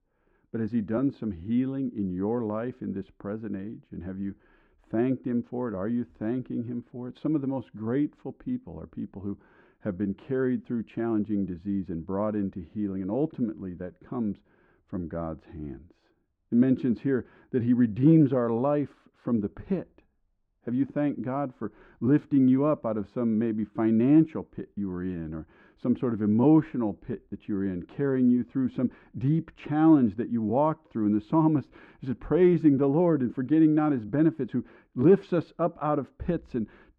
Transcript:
But has he done some healing in your life in this present age? And have you thanked him for it? Are you thanking him for it? Some of the most grateful people are people who have been carried through challenging disease and brought into healing. And ultimately, that comes from God's hands. It mentions here that he redeems our life from the pit. Have you thanked God for lifting you up out of some maybe financial pit you were in or some sort of emotional pit that you were in, carrying you through some deep challenge that you walked through? And the psalmist is praising the Lord and forgetting not his benefits, who lifts us up out of pits and